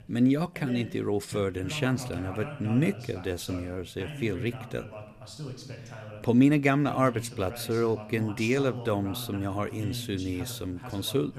men jag kan inte rå för den känslan av att mycket av det som görs är felriktat. På mina gamla arbetsplatser och en del av dem som jag har insyn i som konsult,